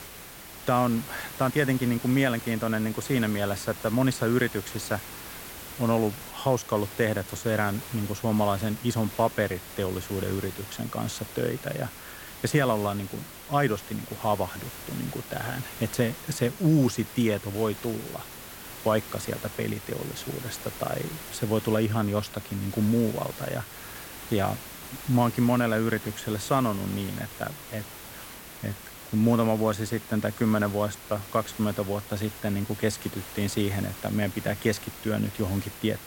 Tämä on, tämä on, tietenkin niin kuin mielenkiintoinen niin kuin siinä mielessä, että monissa yrityksissä on ollut hauska ollut tehdä tuossa erään niin kuin suomalaisen ison paperiteollisuuden yrityksen kanssa töitä. Ja, ja siellä ollaan niin kuin aidosti niin kuin havahduttu niin kuin tähän, että se, se, uusi tieto voi tulla vaikka sieltä peliteollisuudesta tai se voi tulla ihan jostakin niin kuin muualta. Ja, ja mä monelle yritykselle sanonut niin, että et, et kun muutama vuosi sitten tai 10 vuotta, 20 vuotta sitten niin kuin keskityttiin siihen, että meidän pitää keskittyä nyt johonkin